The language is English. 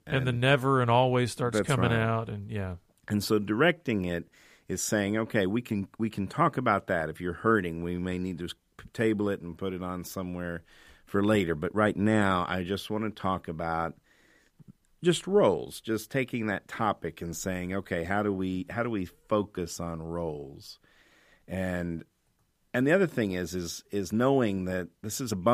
and, and the never and always starts coming right. out and yeah and so directing it is saying okay we can we can talk about that if you're hurting we may need to table it and put it on somewhere for later but right now i just want to talk about just roles just taking that topic and saying okay how do we how do we focus on roles and and the other thing is is is knowing that this is a